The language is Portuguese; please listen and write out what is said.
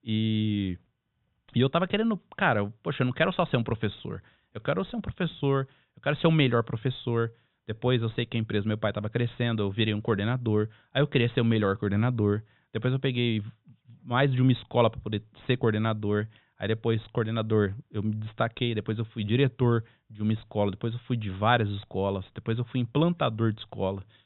E. E eu tava querendo. Cara, poxa, eu não quero só ser um professor. Eu quero ser um professor. Eu quero ser o melhor professor. Depois eu sei que a empresa meu pai tava crescendo, eu virei um coordenador. Aí eu queria ser o melhor coordenador. Depois eu peguei. Mais de uma escola para poder ser coordenador. Aí, depois, coordenador, eu me destaquei. Depois, eu fui diretor de uma escola. Depois, eu fui de várias escolas. Depois, eu fui implantador de escola.